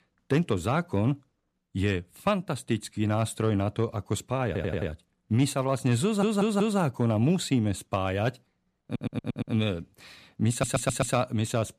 tento zákon je fantastický nástroj na to ako spájať my sa vlastne zo zákona musíme spájať my sa, my sa z